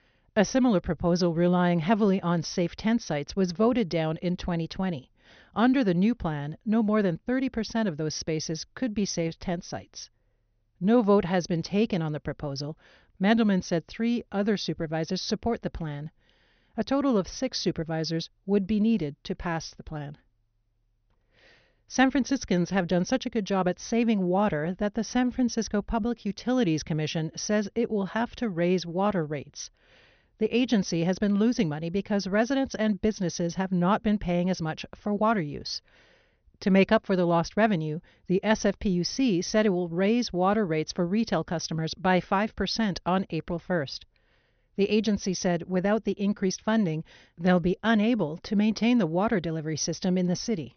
A similar proposal relying heavily on safe tent sites was voted down in 2020. Under the new plan, no more than 30 percent of those spaces could be safe tent sites. No vote has been taken on the proposal. Mandelman said three other supervisors support the plan. A total of six supervisors would be needed to pass the plan. San Franciscans have done such a good job at saving water that the San Francisco Public Utilities Commission says it will have to raise water rates. The agency has been losing money because residents and businesses have not been paying as much for water use. To make up for the lost revenue, the SFPUC said it will raise water rates for retail customers by 5% on April 1st. The agency said without the increased funding, they'll be unable to maintain the water delivery system in the city.